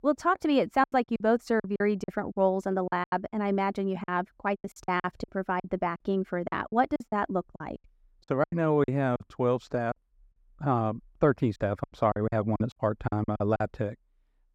Well, talk to me. It sounds like you both serve very different roles in the lab, and I imagine you have quite the staff to provide the backing for that. What does that look like? So right now we have 12 staff, uh, 13 staff, I'm sorry. We have one that's part-time uh, lab tech.